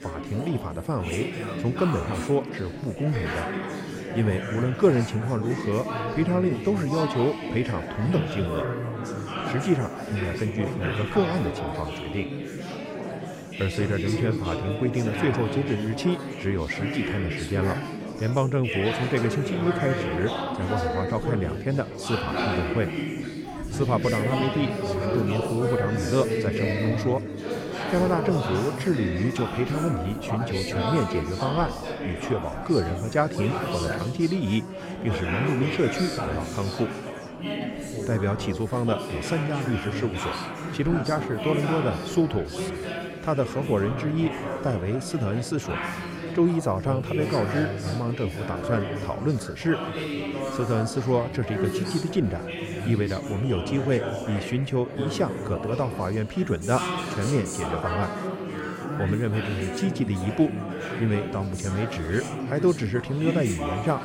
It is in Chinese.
法庭立法的范围，从根本上说是不公平的，因为无论个人情况如何，赔偿令都是要求赔偿同等金额。实际上，应该根据每个个案的情况决定。而随着人权法庭规定的最后截止日期只有十几天的时间了，联邦政府从这个星期一开始，在渥太华召开两天的司法听证会。司法部长拉梅蒂和原住民服务部长米勒在声明中说：“加拿大政府致力于就赔偿问题寻求全面解决方案，以确保个人和家庭获得长期利益，并使原住民社区得到康复。”代表起诉方的有三家律师事务所，其中一家是多伦多的 Sutus。他的合伙人之一戴维·斯特恩斯说：“周一早上，他被告知联邦政府打算讨论此事。”斯特恩斯说：“这是一个积极的进展，意味着我们有机会以寻求一项可得到法院批准的全面解决方案。我们认为这是积极的一步，因为到目前为止还都只是停留在语言上